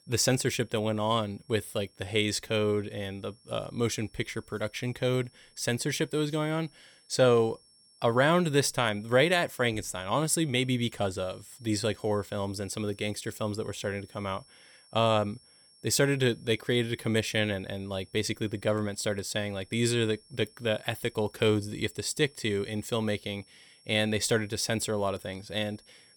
the censorship that went on with like the Hayes Code and the uh, motion picture production code censorship that was going on. So around this time right at frankenstein honestly maybe because of these like horror films and some of the gangster films that were starting to come out um, they started to they created a commission and and like basically the government started saying like these are the, the the ethical codes that you have to stick to in filmmaking and they started to censor a lot of things and